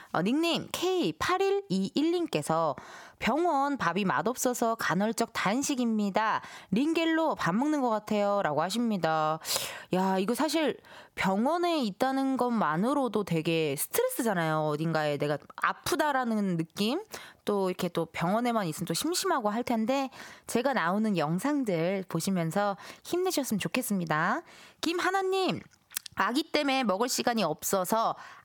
어, 닉님 K8121님께서 병원 밥이 맛없어서 간헐적 단식입니다 링겔로 밥 먹는 것 같아요 라고 하십니다 야 이거 사실 병원에 있다는 것만으로도 되게 스트레스잖아요 어딘가에 내가 아프다라는 느낌 또 이렇게 또 병원에만 있으면 또 심심하고 할텐데 제가 나오는 영상들 보시면서 힘내셨으면 좋겠습니다 김하나님 아기 때문에 먹을 시간이 없어서